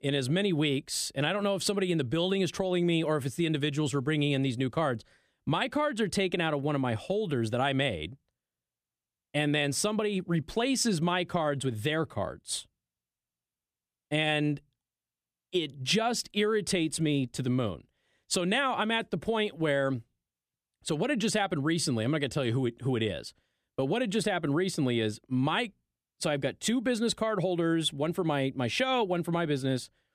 in as many weeks and i don 't know if somebody in the building is trolling me or if it's the individuals who are bringing in these new cards. My cards are taken out of one of my holders that I made, and then somebody replaces my cards with their cards, and it just irritates me to the moon, so now I'm at the point where. So what had just happened recently? I'm not going to tell you who it, who it is, but what had just happened recently is my. So I've got two business card holders, one for my my show, one for my business,